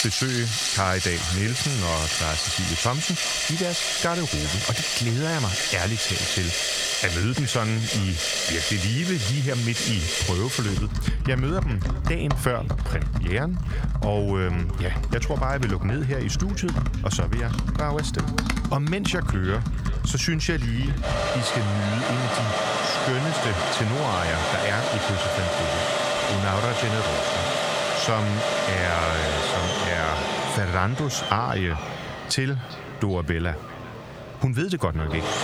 besøge Kari e. Nielsen og Clara Cecilie Thomsen i deres garderobe, og det glæder jeg mig ærligt talt til at møde dem sådan i virkelig live, lige her midt i prøveforløbet. Jeg møder dem dagen før premieren, og øhm, ja, jeg tror bare, at jeg vil lukke ned her i studiet, og så vil jeg drage afsted. Og mens jeg kører, så synes jeg lige, at I skal nyde en af de skønneste tenorarier, der er i Cusifanzute, Unaura Generosa, som er, som er Ferrandos arie til Bella. Hun ved det godt nok ikke.